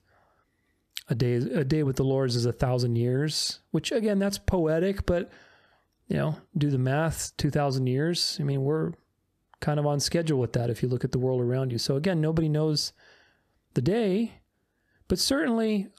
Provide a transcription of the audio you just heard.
A day, a day with the Lords is a thousand years, which again, that's poetic, but you know, do the math, 2,000 years. I mean, we're kind of on schedule with that if you look at the world around you. So, again, nobody knows the day, but certainly